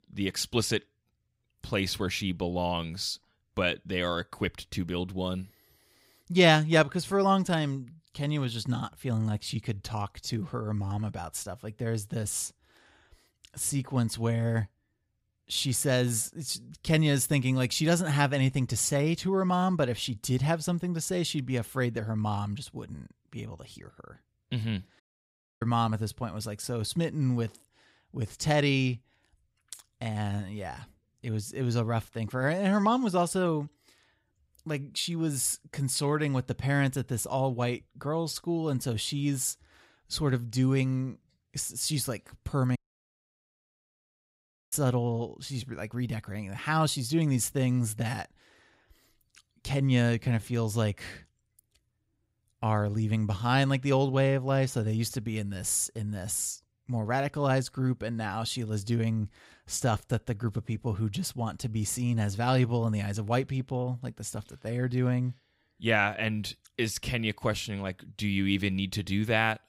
the explicit place where she belongs, but they are equipped to build one. Yeah. Yeah. Because for a long time, Kenya was just not feeling like she could talk to her mom about stuff. Like there's this sequence where she says Kenya is thinking like she doesn't have anything to say to her mom, but if she did have something to say, she'd be afraid that her mom just wouldn't be able to hear her mm-hmm, mm-hmm. her mom at this point was like so smitten with with Teddy, and yeah, it was it was a rough thing for her, and her mom was also like she was consorting with the parents at this all white girls school and so she's sort of doing she's like perming subtle she's like redecorating the house she's doing these things that Kenya kind of feels like are leaving behind like the old way of life so they used to be in this in this more radicalized group, and now Sheila's doing stuff that the group of people who just want to be seen as valuable in the eyes of white people, like the stuff that they are doing. Yeah. And is Kenya questioning, like, do you even need to do that?